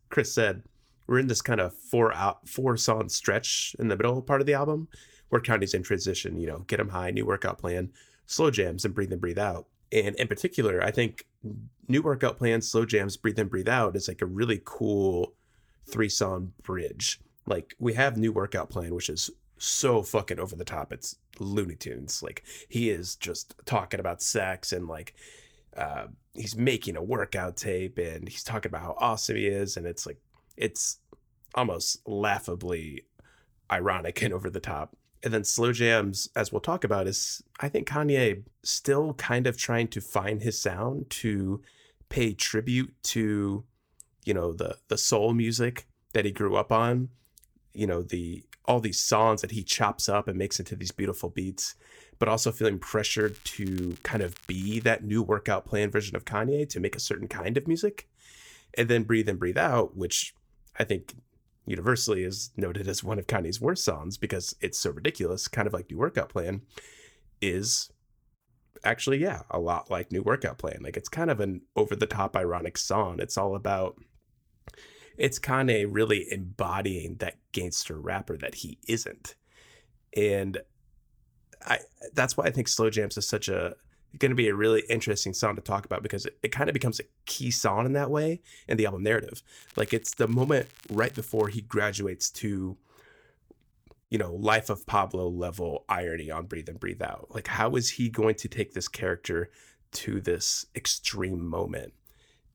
Chris said we're in this kind of four out four song stretch in the middle part of the album where Kanye's in transition you know get him high new workout plan slow jams and breathe and breathe out and in particular I think new workout plan slow jams breathe and breathe out is like a really cool three song bridge like we have new workout plan which is so fucking over the top. It's Looney Tunes. Like he is just talking about sex, and like uh, he's making a workout tape, and he's talking about how awesome he is, and it's like it's almost laughably ironic and over the top. And then Slow Jams, as we'll talk about, is I think Kanye still kind of trying to find his sound to pay tribute to, you know, the the soul music that he grew up on, you know the. All these songs that he chops up and makes into these beautiful beats, but also feeling pressured to kind of be that new workout plan version of Kanye to make a certain kind of music. And then Breathe and Breathe Out, which I think universally is noted as one of Kanye's worst songs because it's so ridiculous, kind of like New Workout Plan, is actually, yeah, a lot like New Workout Plan. Like it's kind of an over the top, ironic song. It's all about. It's kind of really embodying that gangster rapper that he isn't, and I. That's why I think Slow Jams is such a going to be a really interesting song to talk about because it, it kind of becomes a key song in that way in the album narrative. Like it's the moment right before he graduates to, you know, life of Pablo level irony on Breathe and Breathe Out. Like how is he going to take this character to this extreme moment